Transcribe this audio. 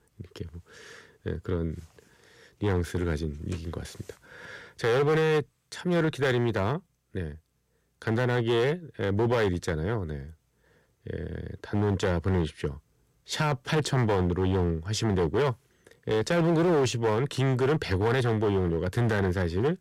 이렇게 뭐, 예, 그런. 뉘앙스를 가진 일인 것 같습니다. 자, 여러분의 참여를 기다립니다. 네 간단하게 에, 모바일 있잖아요. 네 에, 단문자 보내주십시오. 샵 8000번으로 이용하시면 되고요. 에, 짧은 글은 50원, 긴 글은 100원의 정보 이용료가 든다는 사실을